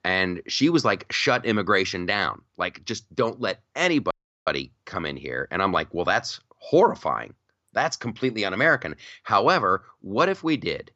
and she was like, "Shut immigration down. Like just don't let anybody come in here." And I'm like, "Well, that's horrifying. That's completely un-American." However, what if we did?